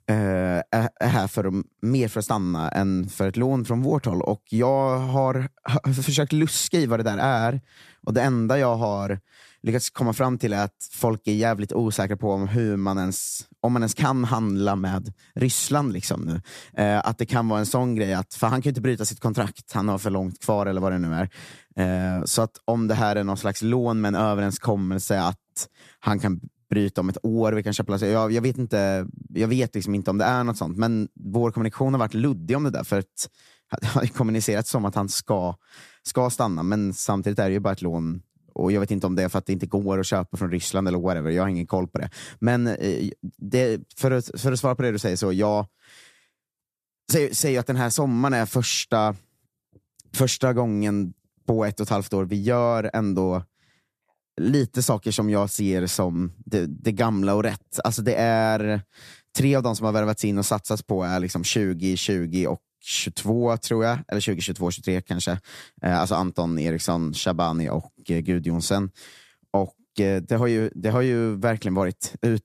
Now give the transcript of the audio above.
är här för mer för att stanna än för ett lån från vårt håll. och Jag har försökt luska i vad det där är, och det enda jag har lyckats komma fram till är att folk är jävligt osäkra på om, hur man, ens, om man ens kan handla med Ryssland. Liksom nu. Att det kan vara en sån grej, att, för han kan ju inte bryta sitt kontrakt, han har för långt kvar eller vad det nu är. Så att om det här är någon slags lån men en överenskommelse att han kan bryta om ett år, och vi kan köpa Jag vet, inte, jag vet liksom inte om det är något sånt, men vår kommunikation har varit luddig om det där. För att har kommunicerat som att han ska, ska stanna, men samtidigt är det ju bara ett lån. Och jag vet inte om det är för att det inte går att köpa från Ryssland eller whatever. Jag har ingen koll på det. Men det, för, att, för att svara på det du säger, Så jag säger, säger att den här sommaren är första första gången på ett och ett halvt år. Vi gör ändå lite saker som jag ser som det, det gamla och rätt. Alltså det är Tre av dem som har värvats in och satsats på är liksom 20, 20 och 22 tror jag. Eller 20, 22, 23 kanske. Alltså Anton Eriksson, Shabani och Gudjonsen. Det har, ju, det har ju verkligen varit